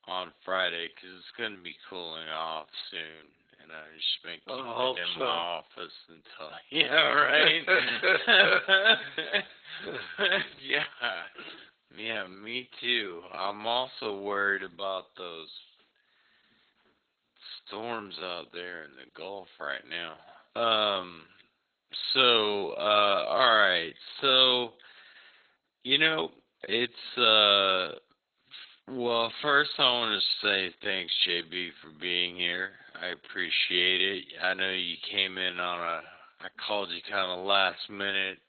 on Friday because it's going to be cooling off soon, and I'm just making it in so. my office until yeah, right? yeah, yeah. Me too. I'm also worried about those storms out there in the Gulf right now. Um. So, uh, all right. So, you know, it's uh. F- well, first I want to say thanks, JB, for being here. I appreciate it. I know you came in on a. I called you kind of last minute